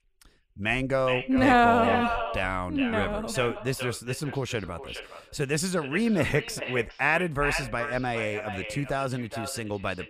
mango pickle, no. down no. river so this there's, there's some cool shit about this so this is a remix with added verses by mia of the 2002 single by the